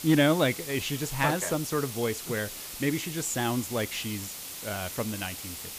you know like she just has okay. some sort of voice where maybe she just sounds like she's uh, from the